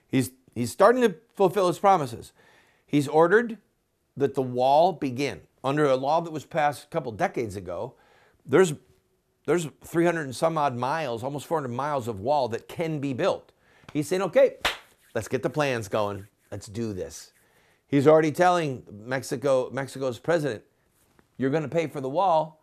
He's, he's starting to fulfill his promises. He's ordered that the wall begin under a law that was passed a couple decades ago. There's there's 300 and some odd miles, almost 400 miles of wall that can be built. He's saying, okay, let's get the plans going. Let's do this. He's already telling Mexico Mexico's president, you're going to pay for the wall.